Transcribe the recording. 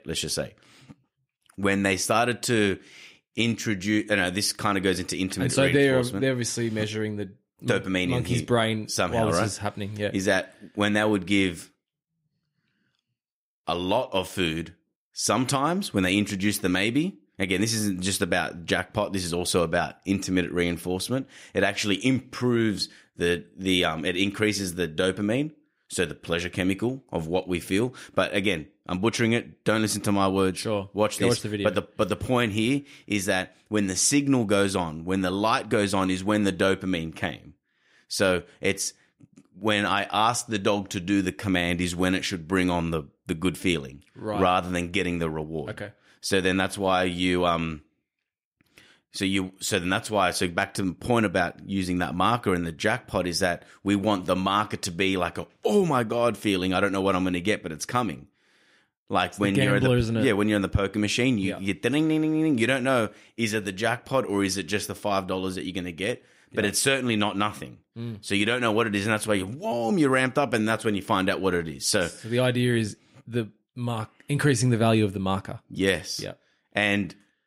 Let's just say when they started to. Introduce. You oh, know, this kind of goes into intimate So reinforcement. They're, they're obviously measuring the dopamine monkey's in his brain somehow. While this right? Is happening. Yeah. Is that when they would give a lot of food? Sometimes when they introduce the maybe again, this isn't just about jackpot. This is also about intermittent reinforcement. It actually improves the the um, it increases the dopamine, so the pleasure chemical of what we feel. But again. I'm butchering it, don't listen to my words, sure watch Can this. Watch the video but the but the point here is that when the signal goes on, when the light goes on is when the dopamine came, so it's when I ask the dog to do the command is when it should bring on the the good feeling right. rather than getting the reward okay so then that's why you um so you so then that's why so back to the point about using that marker in the jackpot is that we want the marker to be like a oh my God feeling I don't know what I'm going to get, but it's coming. Like it's when you're in the, in a, yeah, when you're in the poker machine, you yeah. you ding, ding, ding, ding, you don't know is it the jackpot or is it just the five dollars that you're going to get? Yeah. But it's certainly not nothing, mm. so you don't know what it is, and that's why you warm you're ramped up, and that's when you find out what it is. So, so the idea is the mark increasing the value of the marker. Yes, yeah. and